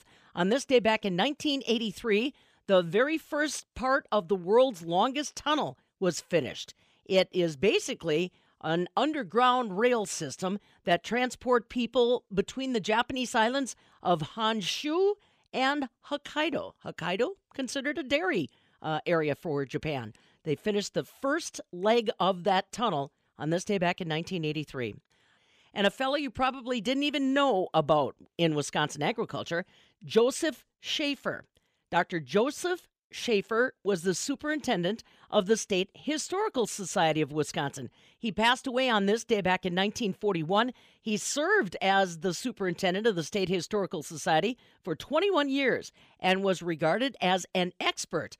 on this day back in 1983 the very first part of the world's longest tunnel was finished it is basically an underground rail system that transport people between the Japanese islands of Honshu and Hokkaido Hokkaido considered a dairy uh, area for Japan they finished the first leg of that tunnel on this day back in 1983 and a fellow you probably didn't even know about in Wisconsin agriculture Joseph Schaefer Dr Joseph Schaefer was the superintendent of the State Historical Society of Wisconsin. He passed away on this day back in 1941. He served as the superintendent of the State Historical Society for 21 years and was regarded as an expert